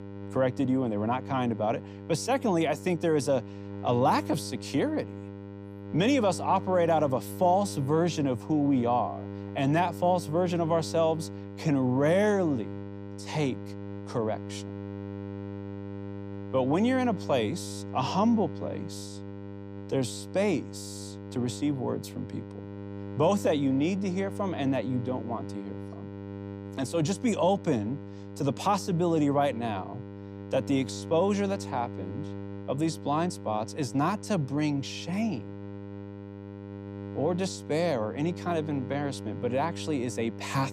corrected you and they were not kind about it. But secondly, I think there is a, a lack of security. Many of us operate out of a false version of who we are, and that false version of ourselves can rarely take correction. But when you're in a place, a humble place, there's space. To receive words from people, both that you need to hear from and that you don't want to hear from. And so just be open to the possibility right now that the exposure that's happened of these blind spots is not to bring shame or despair or any kind of embarrassment, but it actually is a